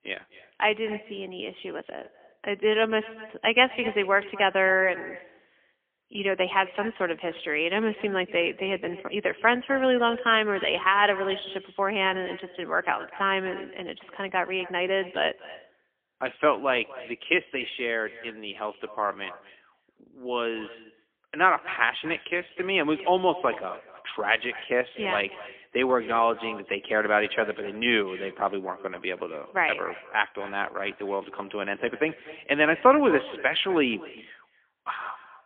Yeah. I didn't see any issue with it. I did almost, I guess, because they worked together and, you know, they had some sort of history. It almost seemed like they, they had been either friends for a really long time or they had a relationship beforehand and it just didn't work out at the time and, and it just kind of got reignited. But I felt like the kiss they shared in the health department was not a passionate kiss to me it was almost like a, a tragic kiss yes. like they were acknowledging that they cared about each other but they knew they probably weren't going to be able to right. ever act on that right the world to come to an end type of thing and then i thought it was especially um,